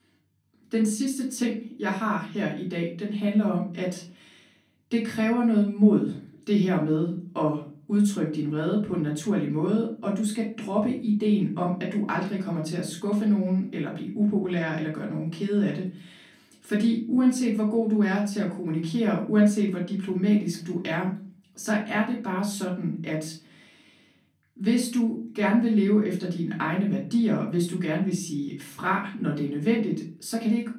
Den sidste ting, jeg har her i dag, den handler om, at det kræver noget mod det her med at udtrykke din vrede på en naturlig måde, og du skal droppe ideen om, at du aldrig kommer til at skuffe nogen, eller blive upopulær, eller gøre nogen ked af det. Fordi uanset hvor god du er til at kommunikere, uanset hvor diplomatisk du er, så er det bare sådan, at hvis du gerne vil leve efter dine egne værdier, hvis du gerne vil sige fra, når det er nødvendigt, så kan det ikke